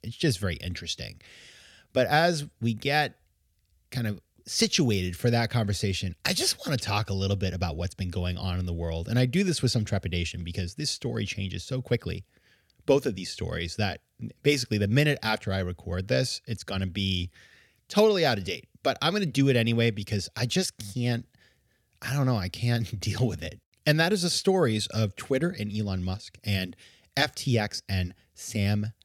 it's just very interesting. But as we get kind of situated for that conversation, I just want to talk a little bit about what's been going on in the world. And I do this with some trepidation because this story changes so quickly. Both of these stories that basically the minute after I record this, it's going to be totally out of date. But I'm going to do it anyway because I just can't, I don't know, I can't deal with it. And that is the stories of Twitter and Elon Musk and FTX and Sam